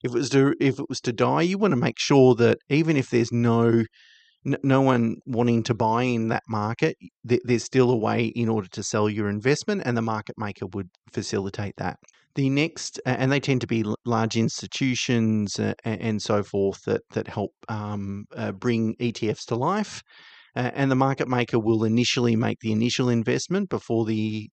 if it was to, if it was to die, you want to make sure that even if there's no no one wanting to buy in that market, there's still a way in order to sell your investment, and the market maker would facilitate that. The next, and they tend to be large institutions and so forth that that help bring ETFs to life. And the market maker will initially make the initial investment before the